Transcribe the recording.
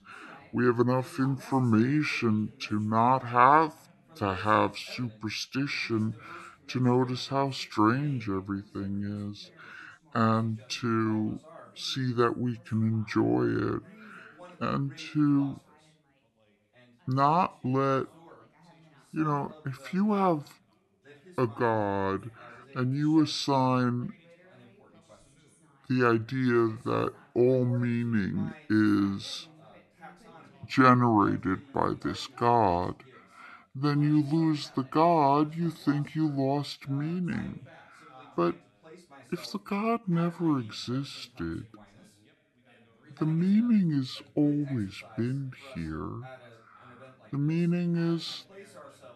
We have enough information to not have to have superstition to notice how strange everything is and to see that we can enjoy it and to not let, you know, if you have a god and you assign the idea that all meaning is generated by this god then you lose the god you think you lost meaning but if the god never existed the meaning has always been here the meaning is